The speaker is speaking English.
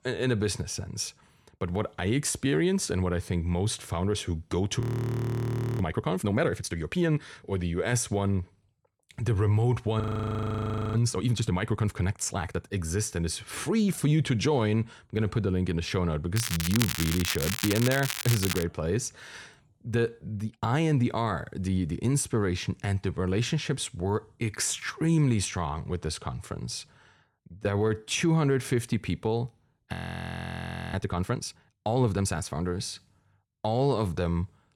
in a business sense. But what I experience, and what I think most founders who go to Microconf, no matter if it's the European or the US one. The remote ones, or even just the Microconf Connect Slack that exists and is free for you to join. I'm gonna put the link in the show note because you really should be in there. It's a great place. The the I and the R, the the inspiration and the relationships were extremely strong with this conference. There were 250 people at the conference, all of them SaaS founders, all of them.